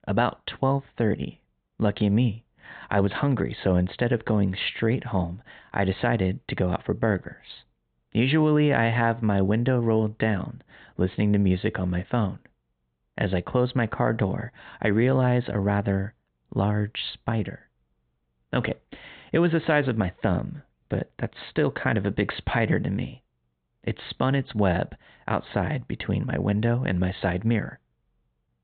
about 12.30 lucky me i was hungry so instead of going straight home i decided to go out for burgers usually i have my window rolled down listening to music on my phone as i close my car door i realize a rather large spider. okay it was the size of my thumb but that's still kind of a big spider to me. It spun its web outside between my window and my side mirror.